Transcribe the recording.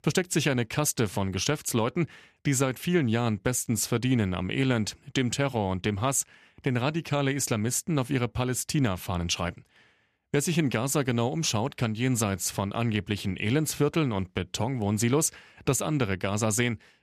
versteckt sich eine Kaste von Geschäftsleuten, die seit vielen Jahren bestens verdienen am Elend, dem Terror und dem Hass, den radikale Islamisten auf ihre Palästina-Fahnen schreiben. Wer sich in Gaza genau umschaut, kann jenseits von angeblichen Elendsvierteln und Betonwohnsilos das andere Gaza sehen,